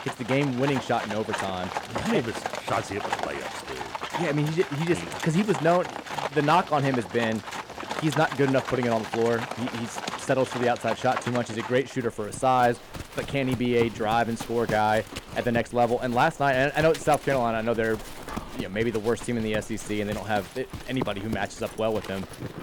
hits the game winning shot in overtime. How many of his shots he hit was layups too. Yeah, I mean, he j- he just because he was known. The knock on him has been he's not good enough putting it on the floor he he's settles for the outside shot too much he's a great shooter for his size but can he be a drive and score guy at the next level and last night and i know it's south carolina i know they're you know, maybe the worst team in the sec and they don't have anybody who matches up well with him.